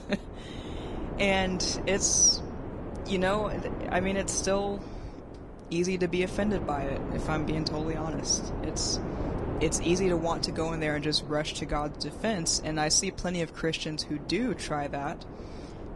and it's you know i mean it's still easy to be offended by it if i'm being totally honest it's it's easy to want to go in there and just rush to god's defense and i see plenty of christians who do try that